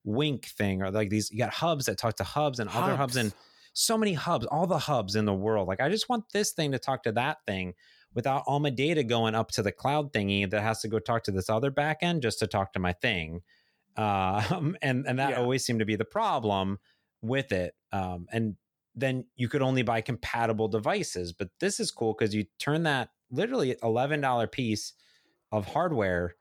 Wink thing, or like these. You got hubs that talk to hubs and other Hugs. hubs and so many hubs, all the hubs in the world. Like, I just want this thing to talk to that thing. Without all my data going up to the cloud thingy, that has to go talk to this other backend just to talk to my thing, um, and and that yeah. always seemed to be the problem with it. Um, and then you could only buy compatible devices. But this is cool because you turn that literally eleven dollar piece of hardware